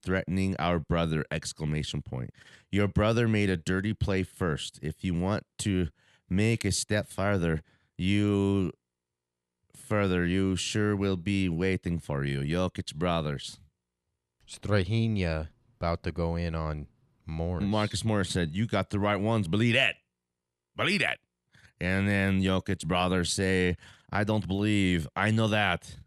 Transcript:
threatening our brother! Exclamation point. Your brother made a dirty play first. If you want to make a step farther, you further, you sure will be waiting for you. Yokich brothers. Strahinja about to go in on. Morris. Marcus Morris said, You got the right ones. Believe that. Believe that. And then Yoket's brother say I don't believe. I know that.